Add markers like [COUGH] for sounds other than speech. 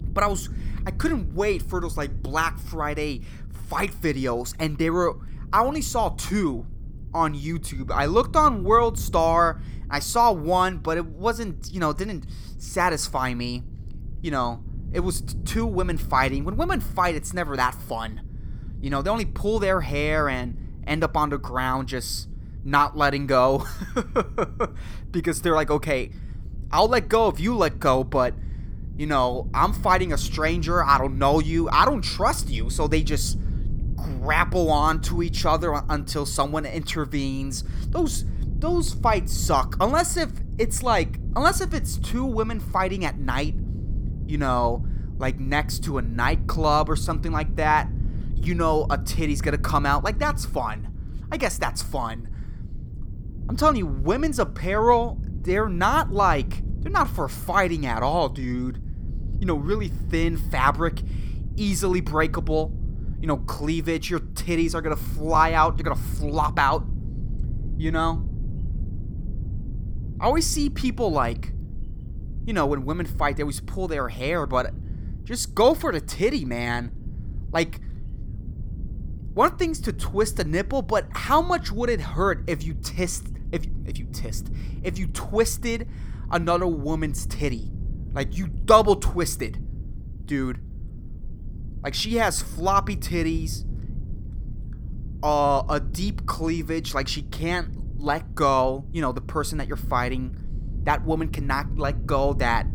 but I was. I couldn't wait for those like Black Friday. Fight videos, and they were. I only saw two on YouTube. I looked on World Star, I saw one, but it wasn't, you know, didn't satisfy me. You know, it was two women fighting. When women fight, it's never that fun. You know, they only pull their hair and end up on the ground, just not letting go. [LAUGHS] because they're like, okay, I'll let go if you let go, but, you know, I'm fighting a stranger. I don't know you. I don't trust you. So they just grapple on to each other until someone intervenes. Those those fights suck. Unless if it's like unless if it's two women fighting at night, you know, like next to a nightclub or something like that. You know a titty's gonna come out. Like that's fun. I guess that's fun. I'm telling you, women's apparel they're not like they're not for fighting at all, dude. You know, really thin fabric, easily breakable you know cleavage. Your titties are gonna fly out. They're gonna flop out. You know. I always see people like, you know, when women fight, they always pull their hair. But just go for the titty, man. Like one thing's to twist a nipple, but how much would it hurt if you twist if if you twist if you twisted another woman's titty? Like you double twisted, dude. Like she has floppy titties, uh, a deep cleavage. Like she can't let go. You know the person that you're fighting, that woman cannot let go. That